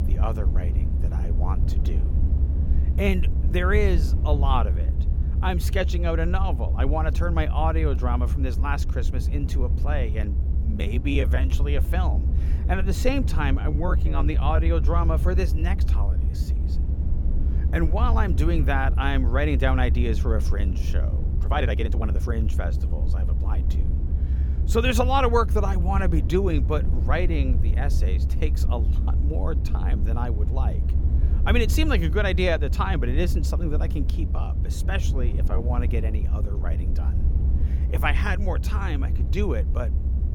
the other writing that I want to do. And there is a lot of it. I'm sketching out a novel. I want to turn my audio drama from this last Christmas into a play and maybe eventually a film. And at the same time, I'm working on the audio drama for this next holiday season. And while I'm doing that, I'm writing down ideas for a fringe show, provided I get into one of the fringe festivals I've applied to. So there's a lot of work that I want to be doing, but writing the essays takes a lot more time than I would like. I mean, it seemed like a good idea at the time, but it isn't something that I can keep up, especially if I want to get any other writing done. If I had more time, I could do it, but